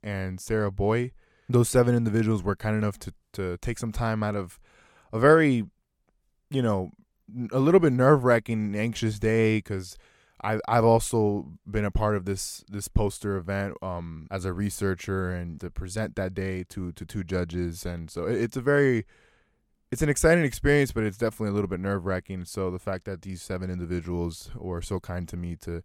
and Sarah Boy. Those seven individuals were kind enough to, to take some time out of a very, you know, a little bit nerve-wracking, anxious day because. I I've also been a part of this, this poster event um as a researcher and to present that day to to two judges and so it's a very it's an exciting experience but it's definitely a little bit nerve-wracking so the fact that these seven individuals were so kind to me to